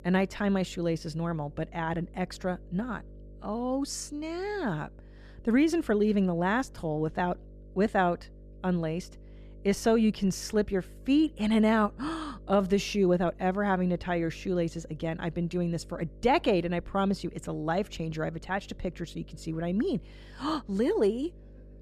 and I tie my shoelaces normal, but add an extra knot. Oh snap! The reason for leaving the last hole without without unlaced. Is so you can slip your feet in and out of the shoe without ever having to tie your shoelaces again. I've been doing this for a decade and I promise you it's a life changer. I've attached a picture so you can see what I mean. Lily,